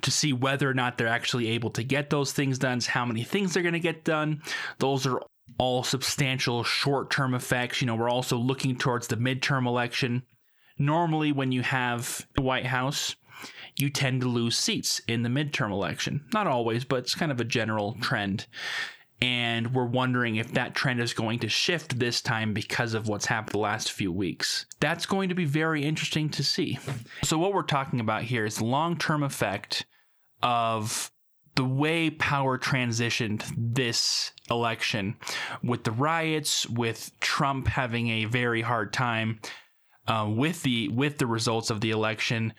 to see whether or not they're actually able to get those things done, how many things they're going to get done, those are all substantial short-term effects. you know, we're also looking towards the midterm election. normally, when you have the white house, you tend to lose seats in the midterm election. not always, but it's kind of a general trend. and we're wondering if that trend is going to shift this time because of what's happened the last few weeks. that's going to be very interesting to see. so what we're talking about here is long-term effect of the way power transitioned this election with the riots with Trump having a very hard time uh, with the with the results of the election